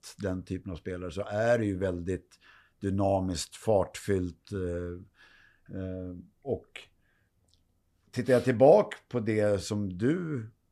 den typen av spelare, så är det ju väldigt dynamiskt, fartfyllt. Uh, uh, och tittar jag tillbaka på det som du